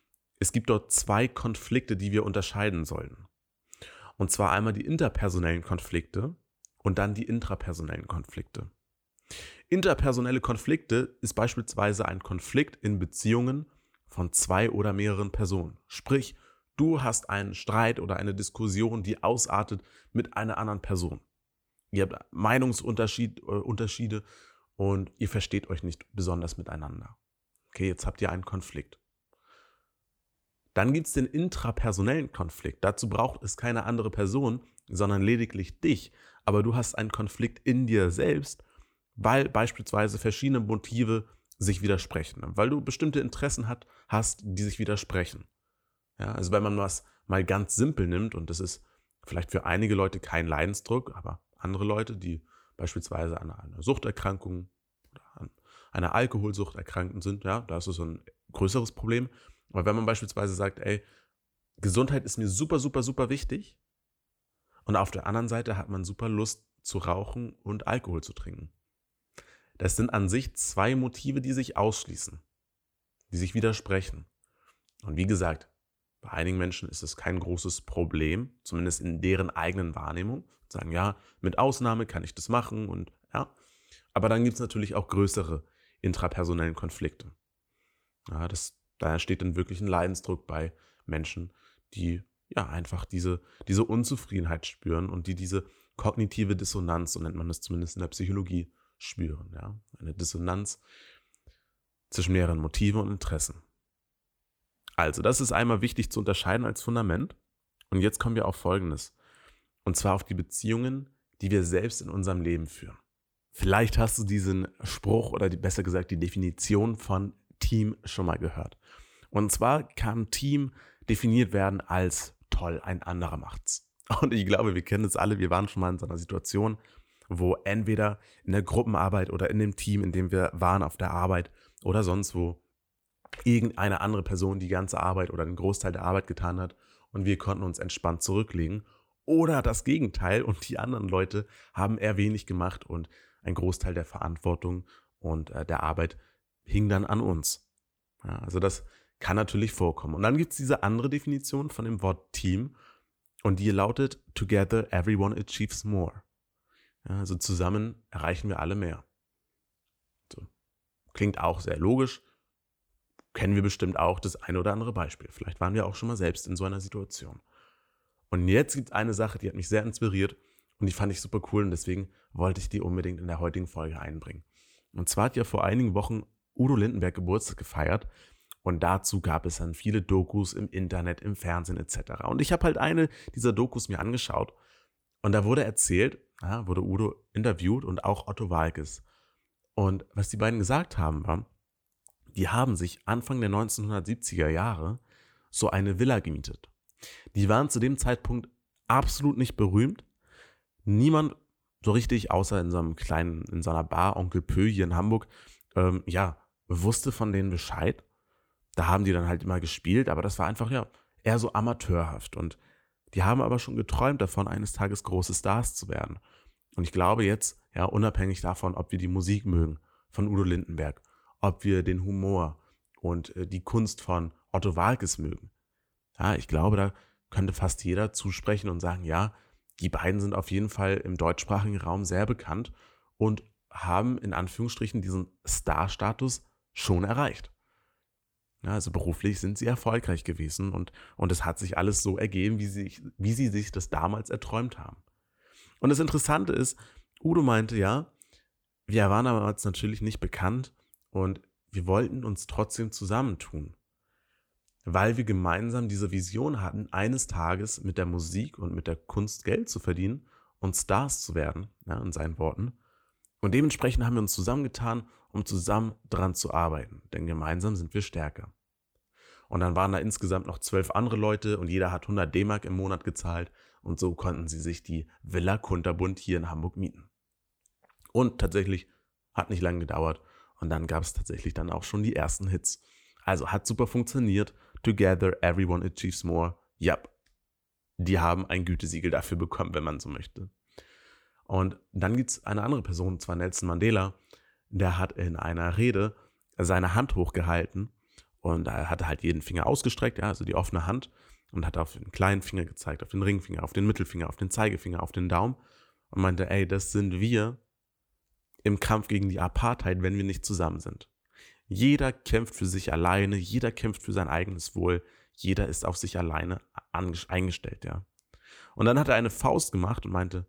Es gibt dort zwei Konflikte, die wir unterscheiden sollen. Und zwar einmal die interpersonellen Konflikte und dann die intrapersonellen Konflikte. Interpersonelle Konflikte ist beispielsweise ein Konflikt in Beziehungen von zwei oder mehreren Personen. Sprich Du hast einen Streit oder eine Diskussion, die ausartet mit einer anderen Person. Ihr habt Meinungsunterschiede äh, und ihr versteht euch nicht besonders miteinander. Okay, jetzt habt ihr einen Konflikt. Dann gibt es den intrapersonellen Konflikt. Dazu braucht es keine andere Person, sondern lediglich dich. Aber du hast einen Konflikt in dir selbst, weil beispielsweise verschiedene Motive sich widersprechen. Ne? Weil du bestimmte Interessen hat, hast, die sich widersprechen. Ja, also wenn man was mal ganz simpel nimmt und das ist vielleicht für einige Leute kein Leidensdruck, aber andere Leute, die beispielsweise an einer Suchterkrankung oder an einer Alkoholsucht erkrankt sind, ja, da ist es so ein größeres Problem. Aber wenn man beispielsweise sagt, ey, Gesundheit ist mir super, super, super wichtig, und auf der anderen Seite hat man super Lust zu rauchen und Alkohol zu trinken. Das sind an sich zwei Motive, die sich ausschließen, die sich widersprechen. Und wie gesagt, bei einigen Menschen ist es kein großes Problem, zumindest in deren eigenen Wahrnehmung, sagen ja, mit Ausnahme kann ich das machen und ja. Aber dann gibt es natürlich auch größere intrapersonellen Konflikte. Ja, das, da steht dann wirklich ein Leidensdruck bei Menschen, die ja einfach diese, diese Unzufriedenheit spüren und die diese kognitive Dissonanz, so nennt man das zumindest in der Psychologie, spüren. Ja. Eine Dissonanz zwischen mehreren Motiven und Interessen. Also, das ist einmal wichtig zu unterscheiden als Fundament. Und jetzt kommen wir auf Folgendes und zwar auf die Beziehungen, die wir selbst in unserem Leben führen. Vielleicht hast du diesen Spruch oder besser gesagt die Definition von Team schon mal gehört. Und zwar kann Team definiert werden als toll, ein anderer macht's. Und ich glaube, wir kennen es alle. Wir waren schon mal in so einer Situation, wo entweder in der Gruppenarbeit oder in dem Team, in dem wir waren auf der Arbeit oder sonst wo irgendeine andere Person die ganze Arbeit oder den Großteil der Arbeit getan hat und wir konnten uns entspannt zurücklegen oder das Gegenteil und die anderen Leute haben eher wenig gemacht und ein Großteil der Verantwortung und der Arbeit hing dann an uns. Ja, also das kann natürlich vorkommen. Und dann gibt es diese andere Definition von dem Wort Team und die lautet Together everyone achieves more. Ja, also zusammen erreichen wir alle mehr. So. Klingt auch sehr logisch. Kennen wir bestimmt auch das eine oder andere Beispiel. Vielleicht waren wir auch schon mal selbst in so einer Situation. Und jetzt gibt es eine Sache, die hat mich sehr inspiriert und die fand ich super cool und deswegen wollte ich die unbedingt in der heutigen Folge einbringen. Und zwar hat ja vor einigen Wochen Udo Lindenberg Geburtstag gefeiert und dazu gab es dann viele Dokus im Internet, im Fernsehen etc. Und ich habe halt eine dieser Dokus mir angeschaut und da wurde erzählt, ja, wurde Udo interviewt und auch Otto Walkes. Und was die beiden gesagt haben war. Die haben sich Anfang der 1970er Jahre so eine Villa gemietet. Die waren zu dem Zeitpunkt absolut nicht berühmt. Niemand, so richtig, außer in so einem kleinen, in seiner so Bar, Onkel Pö, hier in Hamburg, ähm, ja, wusste, von denen Bescheid. Da haben die dann halt immer gespielt, aber das war einfach ja eher so amateurhaft. Und die haben aber schon geträumt davon, eines Tages große Stars zu werden. Und ich glaube jetzt, ja, unabhängig davon, ob wir die Musik mögen, von Udo Lindenberg. Ob wir den Humor und die Kunst von Otto Walkes mögen. Ja, ich glaube, da könnte fast jeder zusprechen und sagen: Ja, die beiden sind auf jeden Fall im deutschsprachigen Raum sehr bekannt und haben in Anführungsstrichen diesen Star-Status schon erreicht. Ja, also beruflich sind sie erfolgreich gewesen und es und hat sich alles so ergeben, wie sie, wie sie sich das damals erträumt haben. Und das Interessante ist, Udo meinte: Ja, wir waren damals natürlich nicht bekannt. Und wir wollten uns trotzdem zusammentun, weil wir gemeinsam diese Vision hatten, eines Tages mit der Musik und mit der Kunst Geld zu verdienen und Stars zu werden, ja, in seinen Worten. Und dementsprechend haben wir uns zusammengetan, um zusammen daran zu arbeiten, denn gemeinsam sind wir stärker. Und dann waren da insgesamt noch zwölf andere Leute und jeder hat 100 D-Mark im Monat gezahlt und so konnten sie sich die Villa Kunterbund hier in Hamburg mieten. Und tatsächlich hat nicht lange gedauert. Und dann gab es tatsächlich dann auch schon die ersten Hits. Also hat super funktioniert. Together everyone achieves more. Ja. Yep. Die haben ein Gütesiegel dafür bekommen, wenn man so möchte. Und dann gibt es eine andere Person, zwar Nelson Mandela, der hat in einer Rede seine Hand hochgehalten. Und er hatte halt jeden Finger ausgestreckt, ja, also die offene Hand. Und hat auf den kleinen Finger gezeigt, auf den Ringfinger, auf den Mittelfinger, auf den Zeigefinger, auf den Daumen. Und meinte: Ey, das sind wir. Im Kampf gegen die Apartheid, wenn wir nicht zusammen sind. Jeder kämpft für sich alleine, jeder kämpft für sein eigenes Wohl, jeder ist auf sich alleine eingestellt, ja. Und dann hat er eine Faust gemacht und meinte: